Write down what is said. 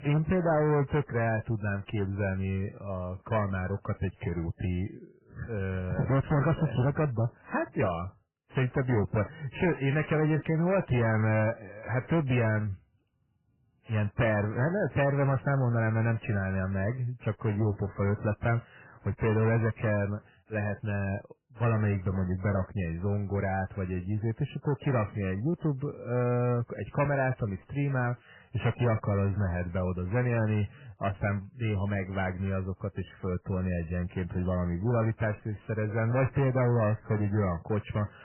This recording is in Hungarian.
én például tökre el tudnám képzelni a kalmárokat egy körúti... Jót ö... forgassuk kirakatba? Hát ja, szerintem jó poly. Sőt, én nekem egyébként volt ilyen, hát több ilyen, ilyen terv. Tervem azt nem mondanám, mert nem csinálnám meg, csak hogy jó pofa ötletem, hogy például ezeken lehetne valamelyikbe mondjuk berakni egy zongorát, vagy egy izét, és akkor kirakni egy YouTube, ö, egy kamerát, ami streamel, és aki akar, az mehet be oda zenélni, aztán néha megvágni azokat, és föltolni egyenként, hogy valami viralitást is szerezzen, vagy például az, hogy egy olyan kocsma,